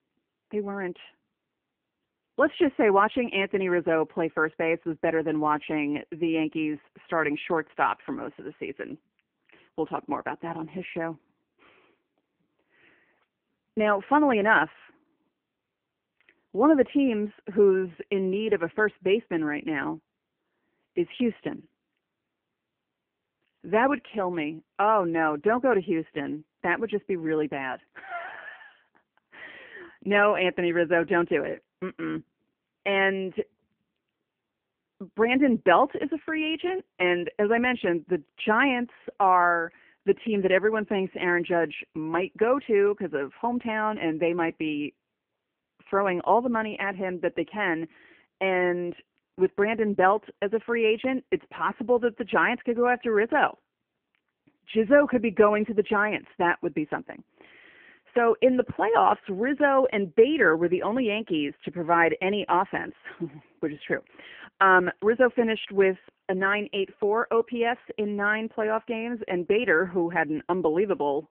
they weren't. Let's just say watching Anthony Rizzo play first base was better than watching the Yankees' starting shortstop for most of the season. We'll talk more about that on his show. Now, funnily enough, one of the teams who's in need of a first baseman right now is Houston. That would kill me. Oh no, don't go to Houston. That would just be really bad. no, Anthony Rizzo, don't do it. Mm-mm. And Brandon Belt is a free agent. And as I mentioned, the Giants are the team that everyone thinks Aaron Judge might go to because of hometown, and they might be throwing all the money at him that they can. And with Brandon Belt as a free agent, it's possible that the Giants could go after Rizzo. Jizzo could be going to the Giants. That would be something. So in the playoffs, Rizzo and Bader were the only Yankees to provide any offense, which is true. Um, Rizzo finished with a 9.84 OPS in nine playoff games, and Bader, who had an unbelievable